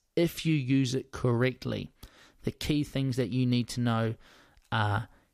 if you use it correctly. the key things that you need to know are